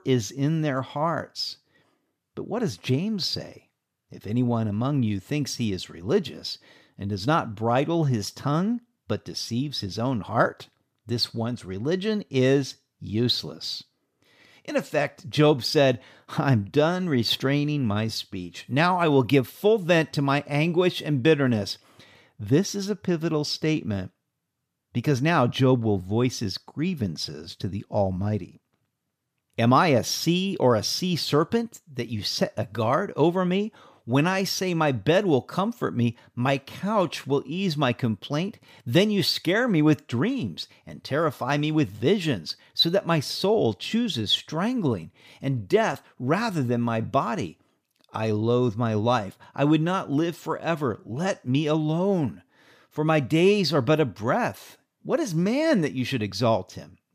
is in their hearts. But what does James say? If anyone among you thinks he is religious and does not bridle his tongue but deceives his own heart, this one's religion is useless. In effect, Job said, I'm done restraining my speech. Now I will give full vent to my anguish and bitterness. This is a pivotal statement because now Job will voice his grievances to the Almighty. Am I a sea or a sea serpent that you set a guard over me? When I say my bed will comfort me, my couch will ease my complaint, then you scare me with dreams and terrify me with visions, so that my soul chooses strangling and death rather than my body. I loathe my life. I would not live forever. Let me alone, for my days are but a breath. What is man that you should exalt him?